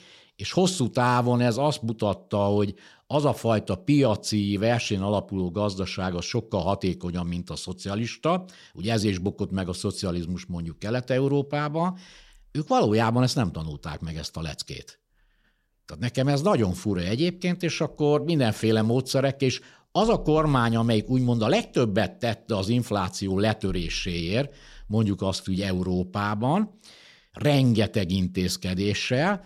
és hosszú távon ez azt mutatta, hogy az a fajta piaci verseny alapuló gazdasága sokkal hatékonyabb, mint a szocialista. Ugye ez is bokott meg a szocializmus mondjuk Kelet-Európában. Ők valójában ezt nem tanulták meg, ezt a leckét. Tehát nekem ez nagyon fura egyébként, és akkor mindenféle módszerek, és az a kormány, amelyik úgymond a legtöbbet tette az infláció letöréséért, mondjuk azt, hogy Európában rengeteg intézkedéssel,